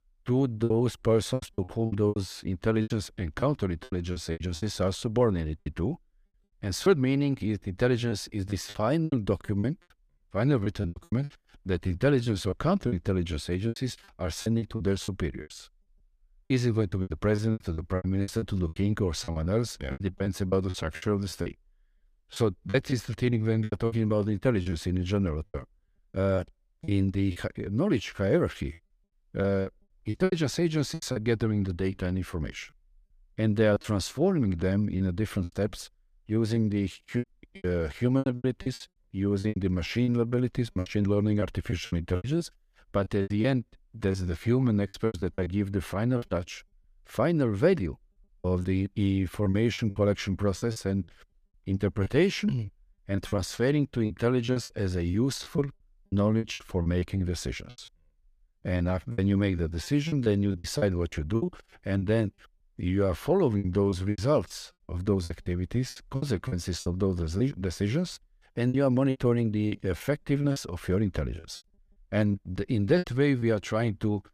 to those persons to whom those intelligence and counterintelligence agencies are subordinated to. And third meaning is intelligence is this final document, final written document that intelligence or counterintelligence agencies are sending to their superiors. Is it going to be the president, to the prime minister, to the king, or someone else? Yeah. It depends about the structure of the state. So that is the thing when we are talking about the intelligence in a general term, uh, in the knowledge hierarchy. Uh, intelligence agencies are gathering the data and information, and they are transforming them in a different steps using the hu- uh, human abilities, using the machine abilities, machine learning, artificial intelligence. But at the end. That's the human experts that I give the final touch, final value of the information collection process and interpretation mm-hmm. and transferring to intelligence as a useful knowledge for making decisions. And after, when you make the decision, then you decide what you do, and then you are following those results of those activities, consequences of those decisions, and you are monitoring the effectiveness of your intelligence. And in that way, we are trying to